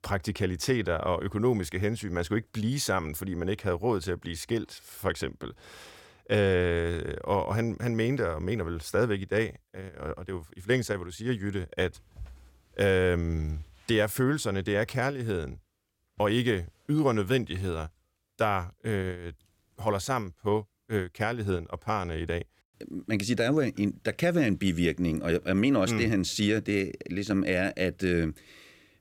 praktikaliteter og økonomiske hensyn. Man skulle ikke blive sammen, fordi man ikke havde råd til at blive skilt, for eksempel. Øh, og og han, han mente og mener vel stadigvæk i dag, øh, og det er jo i forlængelse af, hvad du siger, Jytte, at øh, det er følelserne, det er kærligheden, og ikke ydre nødvendigheder, der... Øh, holder sammen på øh, kærligheden og parerne i dag. Man kan sige, at der, der kan være en bivirkning, og jeg mener også, mm. det han siger, det ligesom er, at